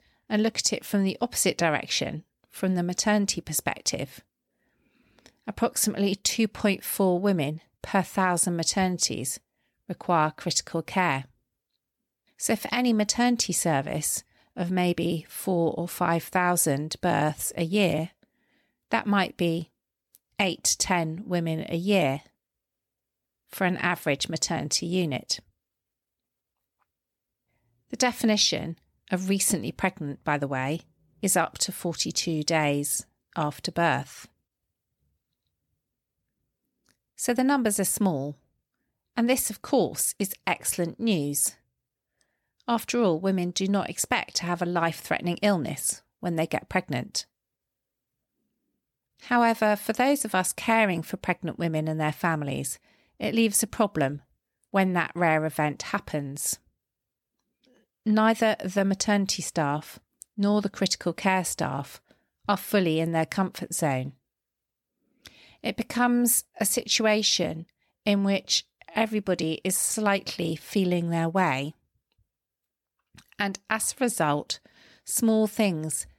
and look at it from the opposite direction from the maternity perspective, approximately 2.4 women per thousand maternities require critical care. So for any maternity service of maybe four or five thousand births a year, that might be eight ten women a year. For an average maternity unit, the definition of recently pregnant, by the way, is up to 42 days after birth. So the numbers are small, and this, of course, is excellent news. After all, women do not expect to have a life threatening illness when they get pregnant. However, for those of us caring for pregnant women and their families, it leaves a problem when that rare event happens. Neither the maternity staff nor the critical care staff are fully in their comfort zone. It becomes a situation in which everybody is slightly feeling their way. And as a result, small things